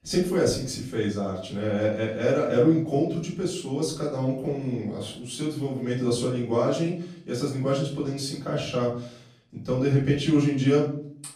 sempre foi assim que se fez a arte, né? é, é, Era era o encontro de pessoas, cada um com a, o seu desenvolvimento da sua linguagem e essas linguagens podendo se encaixar. Então, de repente, hoje em dia